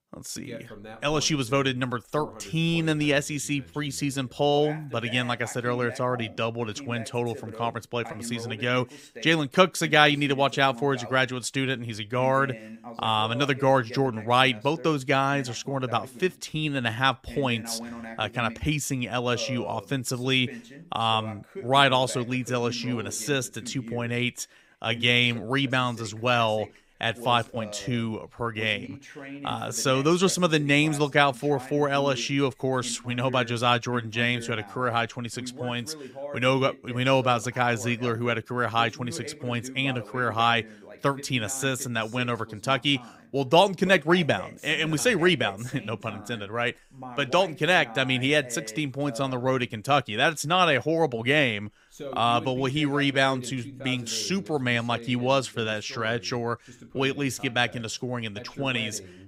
let's see. LSU was voted number 13 in the SEC preseason poll. But again, like I said earlier, it's already doubled its win total from conference play from a season ago. Jalen Cook's a guy you need to watch out for. He's a graduate student and he's a guard. Um, another guard jordan wright both those guys are scoring about 15 and a half points uh, kind of pacing lsu offensively um, wright also leads lsu in assists at 2.8 a game rebounds as well at 5.2 per game uh, so those are some of the names to look out for for lsu of course we know about josiah jordan james who had a career high 26 points we know about we know about Zakiya ziegler who had a career high 26 points and a career high 13 assists in that win over Kentucky. Well, Dalton Connect rebound? And we say rebound, no pun intended, right? But Dalton Connect, I mean, he had 16 points on the road to Kentucky. That's not a horrible game. Uh, but will he rebound to being Superman like he was for that stretch? Or will he at least get back into scoring in the 20s?